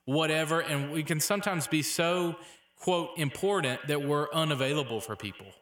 whatever. And we can sometimes be so, quote, important that we're unavailable for people.